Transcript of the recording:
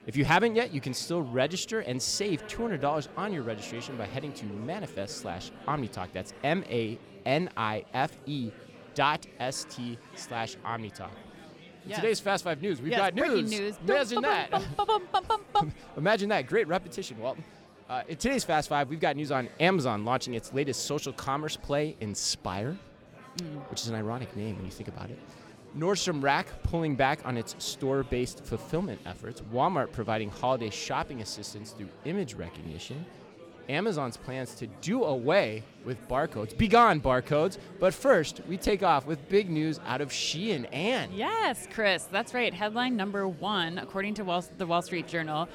If you haven't yet, you can still register and save $200 on your registration by heading to manifest slash OmniTalk. That's M-A-N-I-F-E dot S-T slash OmniTalk. In yes. Today's Fast Five news. We've yes, got news. Breaking news. Imagine Dum- that. Imagine that. Great repetition, Walton. Uh, in today's Fast Five, we've got news on Amazon launching its latest social commerce play, Inspire, mm. which is an ironic name when you think about it nordstrom rack pulling back on its store-based fulfillment efforts walmart providing holiday shopping assistance through image recognition amazon's plans to do away with barcodes begone barcodes but first we take off with big news out of she and anne yes chris that's right headline number one according to the wall street journal